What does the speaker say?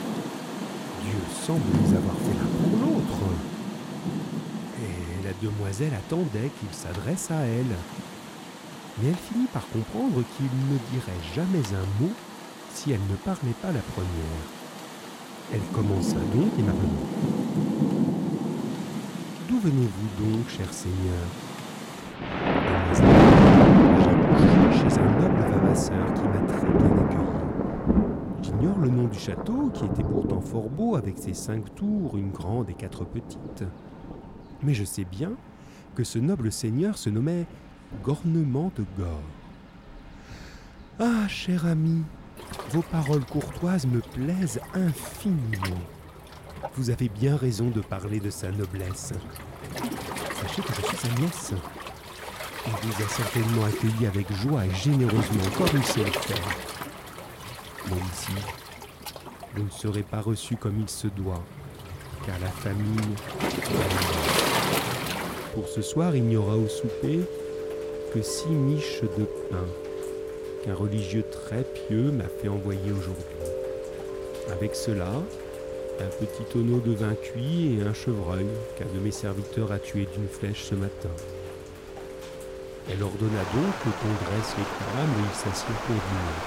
Dieu semble les avoir fait l'un pour l'autre. Et la demoiselle attendait qu'il s'adresse à elle. Mais elle finit par comprendre qu'il ne dirait jamais un mot si elle ne parlait pas la première. Elle commença donc aimablement. D'où venez-vous donc, cher seigneur Demoiselle, j'ai couché chez un noble vavasseur qui m'a très bien accueilli. J'ignore le nom du château, qui était pourtant fort beau avec ses cinq tours, une grande et quatre petites, mais je sais bien que ce noble seigneur se nommait Gornement de Gore. Ah, cher ami, vos paroles courtoises me plaisent infiniment. Vous avez bien raison de parler de sa noblesse. Sachez que je suis sa nièce. Il vous a certainement accueilli avec joie et généreusement, comme il sait le faire. Mais ici, vous ne serez pas reçus comme il se doit, car la famine règne. Pour ce soir, il n'y aura au souper que six miches de pain, qu'un religieux très pieux m'a fait envoyer aujourd'hui. Avec cela, un petit tonneau de vin cuit et un chevreuil, qu'un de mes serviteurs a tué d'une flèche ce matin. Elle ordonna donc qu'on dresse les tables et ils s'assirent pour dîner.